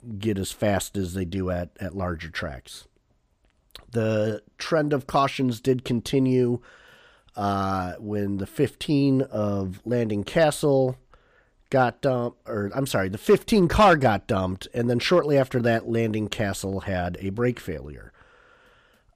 get as fast as they do at, at larger tracks. the trend of cautions did continue. Uh when the 15 of Landing Castle got dumped, or I'm sorry, the 15 car got dumped, and then shortly after that Landing Castle had a brake failure.